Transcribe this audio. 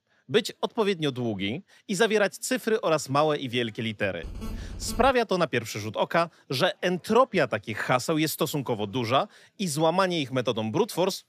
być odpowiednio długi i zawierać cyfry oraz małe i wielkie litery. Sprawia to na pierwszy rzut oka, że entropia takich haseł jest stosunkowo duża i złamanie ich metodą brute force